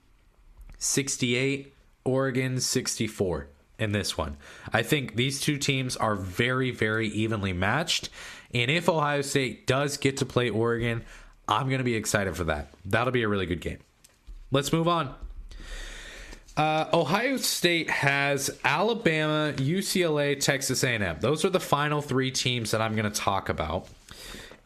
Oregon 64 in this one. I think these two teams are very, very evenly matched. And if Ohio State does get to play Oregon, I'm gonna be excited for that. That'll be a really good game. Let's move on. Uh, Ohio State has Alabama, UCLA, Texas A&M. Those are the final three teams that I'm gonna talk about,